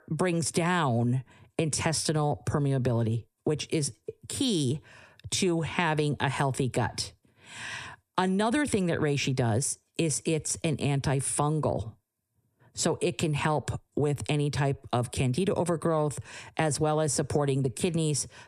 brings down intestinal permeability, which is key. To having a healthy gut. Another thing that Reishi does is it's an antifungal. So it can help with any type of candida overgrowth, as well as supporting the kidneys,